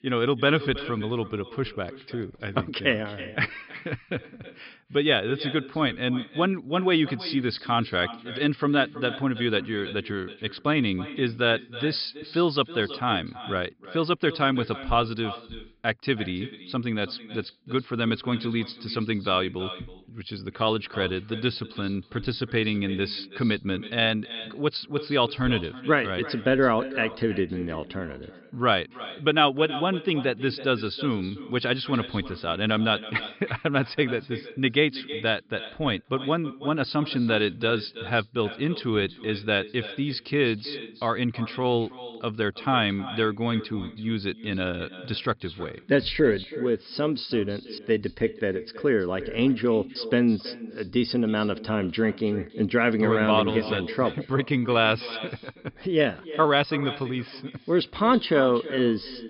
you know, it'll benefit from a little bit of pushback too, I think. Okay, all right. but yeah, that's a good point. And one one way you could see this contract and from that that point of view that you're that you're explaining is that this fills up their time, right? Fills up their time with a positive Activity, something that's that's good for them, it's going to lead to something valuable, which is the college credit, the discipline, participating in this commitment. And what's what's the alternative? Right, right? it's a better al- activity than the alternative. Right, but now one one thing that this does assume, which I just want to point this out, and I'm not I'm not saying that this negates that that point, but one one assumption that it does have built into it is that if these kids are in control of their time they're going to use it in a destructive way. That's true. With some students they depict that it's clear like Angel spends a decent amount of time drinking and driving or around and getting in trouble. breaking glass. yeah, harassing the police. Whereas Poncho is